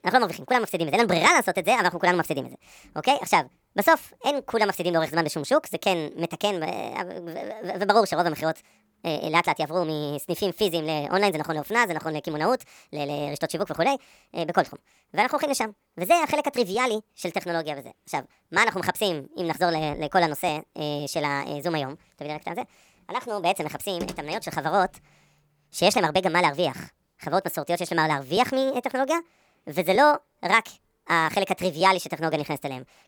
אנחנו לא מרוויחים, כולנו מפסידים את זה, אין לנו ברירה לעשות את זה, אבל אנחנו כולנו מפסידים את זה, אוקיי? עכשיו, בסוף, אין כולם מפסידים לאורך זמן בשום שוק, זה כן מתקן, וברור שרוב המכירות... לאט לאט יעברו מסניפים פיזיים לאונליין, זה נכון לאופנה, זה נכון לקימונאות, ל- לרשתות שיווק וכולי, בכל תחום. ואנחנו הולכים לשם. וזה החלק הטריוויאלי של טכנולוגיה וזה. עכשיו, מה אנחנו מחפשים, אם נחזור ל- לכל הנושא של הזום היום, תביא לי רק את זה, אנחנו בעצם מחפשים את המניות של חברות שיש להן הרבה גם מה להרוויח. חברות מסורתיות שיש למהר להרוויח מטכנולוגיה, וזה לא רק החלק הטריוויאלי שטכנולוגיה נכנסת אליהם.